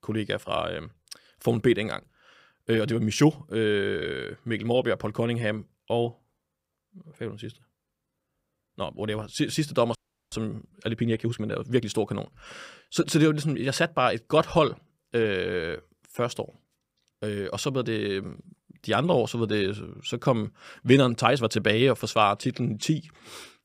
kollega fra øh, Formel B dengang. Mm. Øh, og det var Michaud, øh, Mikkel Morbjerg, Paul Cunningham, og... Hvad sidste? Nå, hvor det var sidste dommer, som Alipini, jeg kan huske, men der var virkelig stor kanon. Så, så det var ligesom, jeg satte bare et godt hold øh, første år. Øh, og så var det de andre år, så, var det, så kom vinderen Thijs var tilbage og forsvarede titlen i 10.